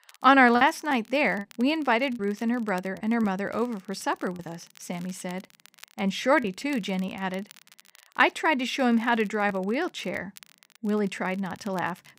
on our last night there. We invited Ruth and her brother and her mother over for supper with us. Sammy said, and Shorty, too, Jenny added, "I tried to show him how to drive a wheelchair." Willie tried not to laugh,